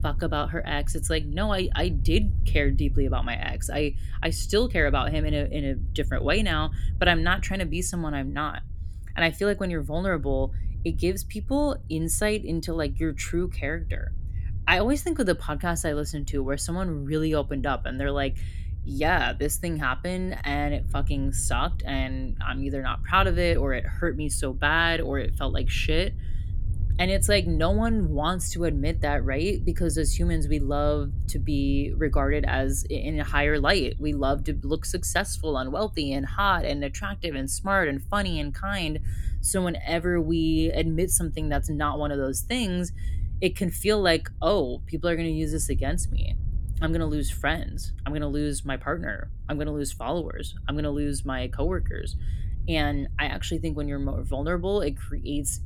fuck about her ex. It's like, no, I I did care deeply about my ex. I I still care about him in a in a different way now, but I'm not trying to be someone I'm not. And I feel like when you're vulnerable, it gives people insight into like your true character. I always think of the podcast I listened to where someone really opened up and they're like yeah, this thing happened and it fucking sucked. And I'm either not proud of it or it hurt me so bad or it felt like shit. And it's like no one wants to admit that, right? Because as humans, we love to be regarded as in a higher light. We love to look successful and wealthy and hot and attractive and smart and funny and kind. So whenever we admit something that's not one of those things, it can feel like, oh, people are going to use this against me. I'm gonna lose friends. I'm gonna lose my partner. I'm gonna lose followers. I'm gonna lose my coworkers. And I actually think when you're more vulnerable, it creates